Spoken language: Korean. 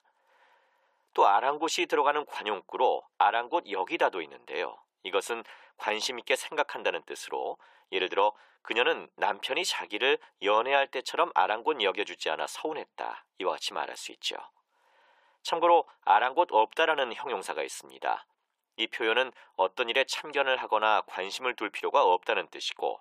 또, 아랑곳이 들어가는 관용구로, 아랑곳 여기다도 있는데요. 이것은 관심있게 생각한다는 뜻으로, 예를 들어, 그녀는 남편이 자기를 연애할 때처럼 아랑곳 여겨주지 않아 서운했다. 이와 같이 말할 수 있죠. 참고로, 아랑곳 없다라는 형용사가 있습니다. 이 표현은 어떤 일에 참견을 하거나 관심을 둘 필요가 없다는 뜻이고,